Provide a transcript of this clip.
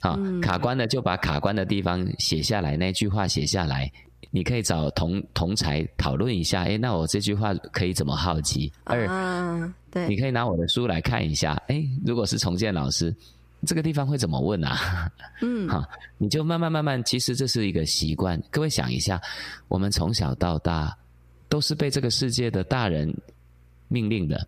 啊、哦嗯，卡关的就把卡关的地方写下来，那句话写下来，你可以找同同才讨论一下。哎，那我这句话可以怎么好奇、啊对？二，你可以拿我的书来看一下。哎，如果是重建老师。这个地方会怎么问啊？嗯，哈，你就慢慢慢慢，其实这是一个习惯。各位想一下，我们从小到大都是被这个世界的大人命令的，嗯